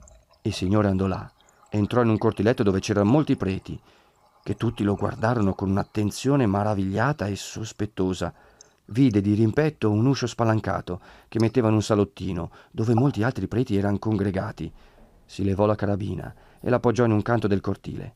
Il signore andò là, entrò in un cortiletto dove c'erano molti preti, che tutti lo guardarono con un'attenzione maravigliata e sospettosa. Vide di rimpetto un uscio spalancato che metteva in un salottino, dove molti altri preti erano congregati. Si levò la carabina e la poggiò in un canto del cortile.